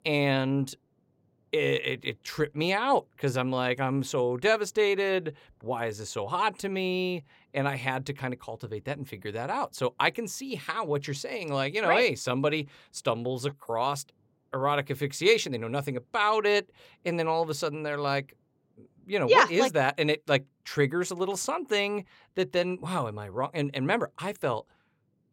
and it it, it tripped me out because I'm like, I'm so devastated. Why is this so hot to me? And I had to kind of cultivate that and figure that out. So I can see how what you're saying, like, you know, right. hey, somebody stumbles across erotic asphyxiation. They know nothing about it. And then all of a sudden they're like, you know, yeah, what is like, that? And it like triggers a little something that then, wow, am I wrong? And and remember, I felt